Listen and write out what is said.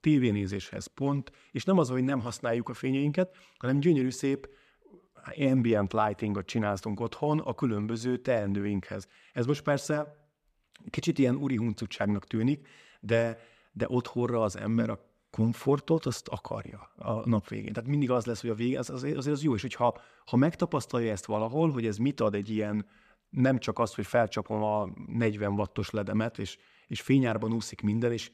tévénézéshez pont, és nem az, hogy nem használjuk a fényeinket, hanem gyönyörű szép ambient lightingot ot csináltunk otthon a különböző teendőinkhez. Ez most persze kicsit ilyen uri huncutságnak tűnik, de, de otthonra az ember a komfortot azt akarja a nap végén. Tehát mindig az lesz, hogy a vége, az, azért az jó, és hogyha, ha megtapasztalja ezt valahol, hogy ez mit ad egy ilyen nem csak az, hogy felcsapom a 40 wattos ledemet, és, és fényárban úszik minden, és